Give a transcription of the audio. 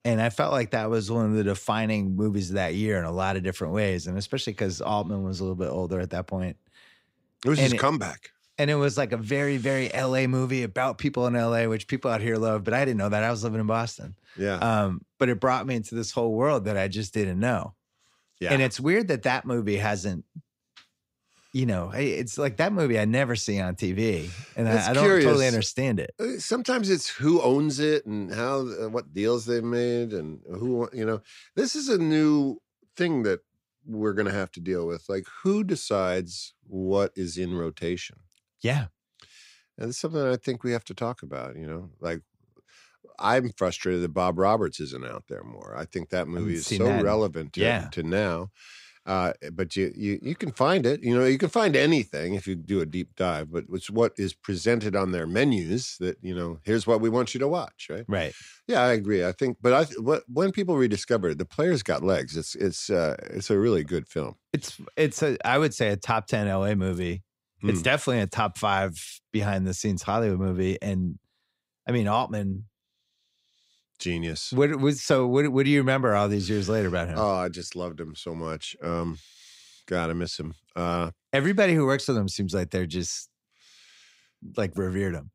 And I felt like that was one of the defining movies of that year in a lot of different ways. And especially because Altman was a little bit older at that point. It was and his comeback. It, and it was like a very, very LA movie about people in LA, which people out here love. But I didn't know that. I was living in Boston. Yeah. Um, but it brought me into this whole world that I just didn't know. Yeah. And it's weird that that movie hasn't... You know, it's like that movie I never see on TV and I, I don't curious. totally understand it. Sometimes it's who owns it and how, what deals they made and who, you know, this is a new thing that we're going to have to deal with. Like who decides what is in rotation? Yeah. And it's something I think we have to talk about, you know, like I'm frustrated that Bob Roberts isn't out there more. I think that movie is so that. relevant to, yeah. it, to now. Uh, but you, you, you, can find it, you know, you can find anything if you do a deep dive, but it's what is presented on their menus that, you know, here's what we want you to watch, right? Right. Yeah. I agree. I think, but I, when people rediscover it, the players got legs, it's, it's, uh, it's a really good film. It's, it's a, I would say a top 10 LA movie. Hmm. It's definitely a top five behind the scenes Hollywood movie. And I mean, Altman, Genius. What, what, so, what, what do you remember all these years later about him? Oh, I just loved him so much. Um, God, I miss him. Uh, Everybody who works with him seems like they're just like revered him.